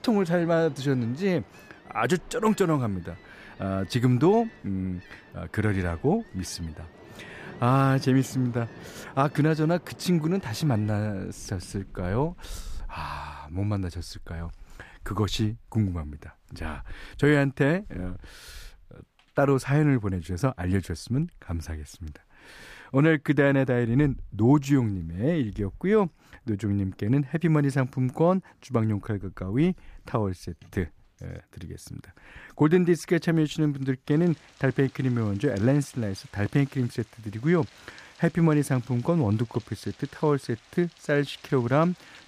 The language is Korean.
잘 받아 드셨는지 아주 쩌렁쩌렁합니다. 아, 지금도 음, 그러리라고 믿습니다. 아, 재밌습니다. 아, 그나저나 그 친구는 다시 만났을까요? 아, 못 만나셨을까요? 그것이 궁금합니다. 자, 저희한테 따로 사연을 보내 주셔서 알려 주셨으면 감사하겠습니다. 오늘 그 대안에 다이리는노주용 님의 일기였고요. 노주용 님께는 해비머니 상품권, 주방용 칼과 가위, 타월 세트 드리겠습니다. 골든 디스크에 참여해 주시는 분들께는 달팽이 크림의 원조 엘렌 슬라이스 달팽이 크림 세트 드리고요. 해피머니 상품권, 원두 커피 세트, 타월 세트, 쌀 10kg,